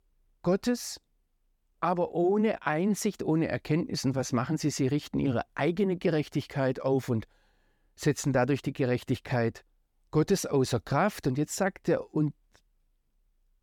Gottes, aber ohne Einsicht, ohne Erkenntnis. Und was machen sie? Sie richten ihre eigene Gerechtigkeit auf und setzen dadurch die Gerechtigkeit Gottes außer Kraft. Und jetzt sagt er, und